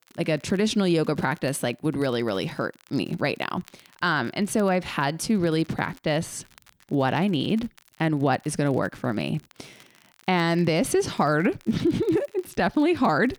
like a traditional yoga practice like would really really hurt me right now um, and so i've had to really practice what i need and what is going to work for me and this is hard It's definitely hard,